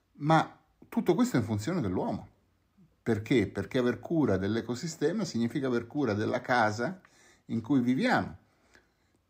ma tutto questo è in funzione dell'uomo. Perché? Perché aver cura dell'ecosistema significa aver cura della casa in cui viviamo,